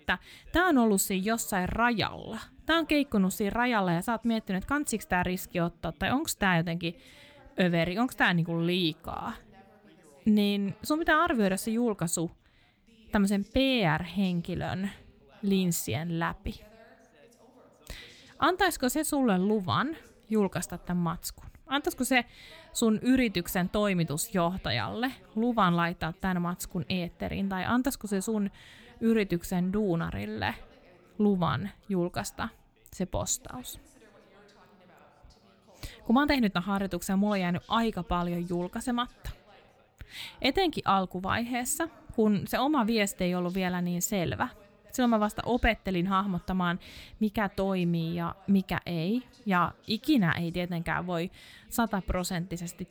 tämä on ollut siinä jossain rajalla. Tämä on keikkunut siinä rajalla ja sä oot miettinyt, että kansiksi tämä riski ottaa tai onko tämä jotenkin överi, onko tämä niinku liikaa. Niin sun pitää arvioida se julkaisu tämmöisen PR-henkilön linssien läpi antaisiko se sulle luvan julkaista tämän matskun? Antaisiko se sun yrityksen toimitusjohtajalle luvan laittaa tämän matskun eetteriin? Tai antaisiko se sun yrityksen duunarille luvan julkaista se postaus? Kun olen tehnyt tämän harjoituksen, mulla on jäänyt aika paljon julkaisematta. Etenkin alkuvaiheessa, kun se oma viesti ei ollut vielä niin selvä, Silloin mä vasta opettelin hahmottamaan, mikä toimii ja mikä ei. Ja ikinä ei tietenkään voi sataprosenttisesti